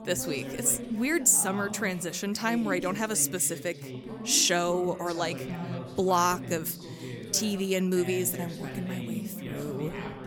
this week. It's weird summer transition time where I don't have a specific show or like mm-hmm. block of TV and movies that I'm working my way through mm-hmm.